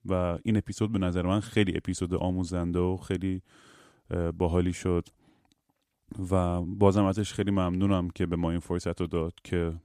و این اپیزود به نظر من خیلی اپیزود آموزنده و خیلی باحالی شد و بازم ازش خیلی ممنونم که به ما این فرصت رو داد